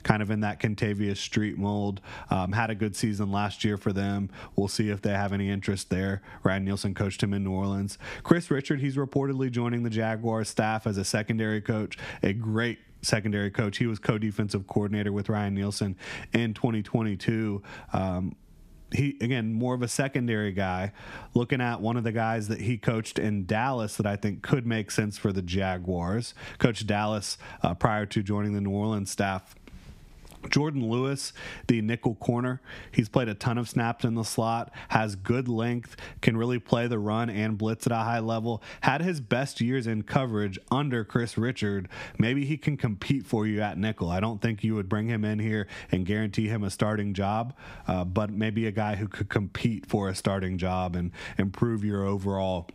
kind of in that contavious street mold um, had a good season last year for them we'll see if they have any interest there Ryan Nielsen coached him in New Orleans. Chris Richard, he's reportedly joining the Jaguars staff as a secondary coach, a great secondary coach. He was co-defensive coordinator with Ryan Nielsen in 2022. Um, he again more of a secondary guy. Looking at one of the guys that he coached in Dallas, that I think could make sense for the Jaguars. Coach Dallas uh, prior to joining the New Orleans staff, Jordan Lewis, the nickel corner. He's played a ton of snaps in the slot, has good length, can really play the run and blitz at a high level. Had his best years in coverage under Chris Richard. Maybe he can compete for you at Nickel. I don't think you would bring him in here and guarantee him a starting job, uh, but maybe a guy who could compete for a starting job and improve your overall